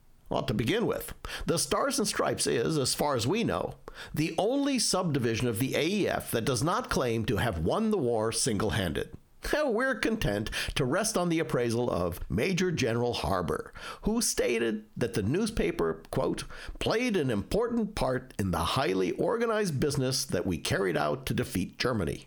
well, to begin with the stars and stripes is as far as we know the only subdivision of the aef that does not claim to have won the war single-handed. We're content to rest on the appraisal of Major General Harbor, who stated that the newspaper, quote, played an important part in the highly organized business that we carried out to defeat Germany.